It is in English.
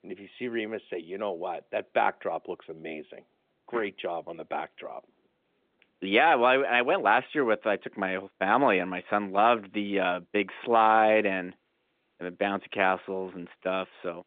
And if you see Remus, say, you know what, that backdrop looks amazing. Great job on the backdrop. Yeah, well, I, I went last year with I took my whole family and my son loved the uh, big slide and, and the bouncy castles and stuff. So